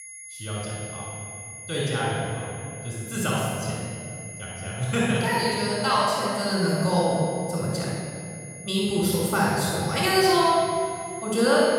需要讲的话，对家人的话，就是至少事前讲一下。但你觉得道歉真的能够怎么讲，弥补所犯的错吗？应该是说，我觉得